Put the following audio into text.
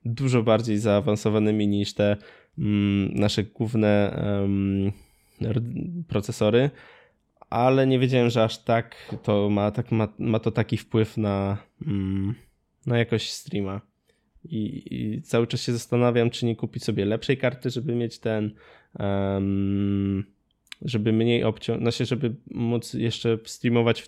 dużo bardziej zaawansowanymi niż te um, nasze główne um, r- procesory, ale nie wiedziałem, że aż tak to ma, tak ma, ma to taki wpływ na, mm. na jakość streama. I, I cały czas się zastanawiam, czy nie kupić sobie lepszej karty, żeby mieć ten. Um, żeby mniej opció się znaczy, żeby móc jeszcze streamować w